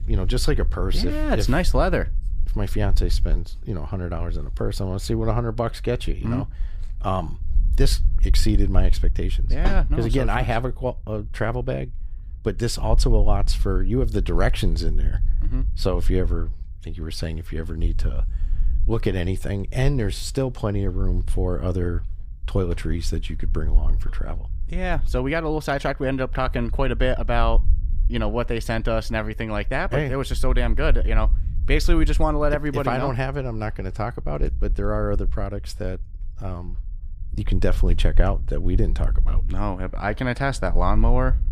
you know just like a purse Yeah, if, it's if, nice leather if my fiance spends you know a hundred dollars on a purse i want to see what a hundred bucks gets you you mm-hmm. know um this Exceeded my expectations. Yeah. Because no, again, so I have a, a travel bag, but this also allots for you have the directions in there. Mm-hmm. So if you ever, I think you were saying, if you ever need to look at anything, and there's still plenty of room for other toiletries that you could bring along for travel. Yeah. So we got a little sidetracked. We ended up talking quite a bit about, you know, what they sent us and everything like that. But hey. it was just so damn good. You know, basically, we just want to let everybody If I don't have it, I'm not going to talk about it, but there are other products that, um, you can definitely check out that we didn't talk about. No, I can attest that lawnmower